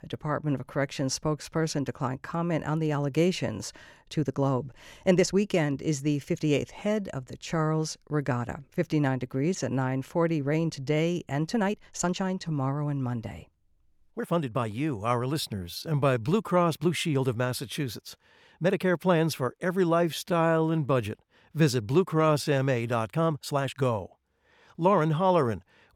A Department of Corrections spokesperson declined comment on the allegations to the globe. And this weekend is the 58th head of the Charles Regatta. 59 degrees at 940. Rain today and tonight. Sunshine tomorrow and Monday. We're funded by you, our listeners, and by Blue Cross Blue Shield of Massachusetts. Medicare plans for every lifestyle and budget. Visit bluecrossma.com go. Lauren Holleran